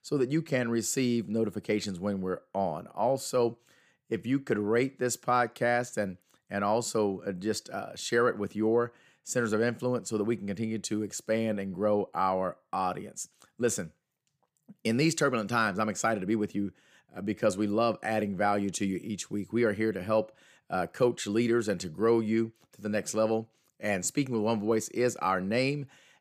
so that you can receive notifications when we're on also if you could rate this podcast and, and also just uh, share it with your centers of influence so that we can continue to expand and grow our audience. Listen, in these turbulent times, I'm excited to be with you because we love adding value to you each week. We are here to help uh, coach leaders and to grow you to the next level. And speaking with one voice is our name